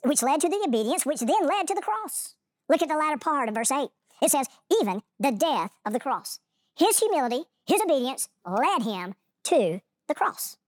which led to the obedience, which then led to the cross. Look at the latter part of verse 8. It says, even the death of the cross. His humility, His obedience led Him To the cross.